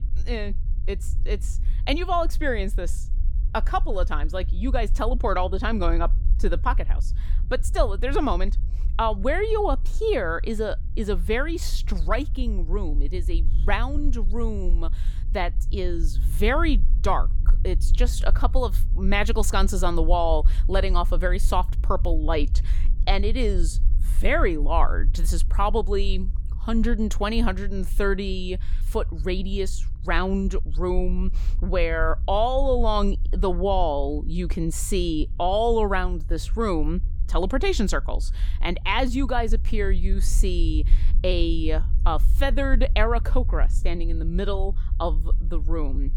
it's it's and you've all experienced this a couple of times like you guys teleport all the time going up to the pocket house but still there's a moment uh, where you appear is a is a very striking room. It is a round room that is very dark. It's just a couple of magical sconces on the wall letting off a very soft purple light. And it is very large. This is probably 120, 130 foot radius round room where all along the wall you can see all around this room. Teleportation circles. And as you guys appear, you see a, a feathered Arakokra standing in the middle of the room.